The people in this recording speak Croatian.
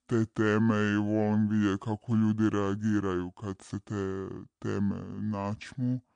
te teme i volim vidjeti kako ljudi reagiraju kad se te teme načmu.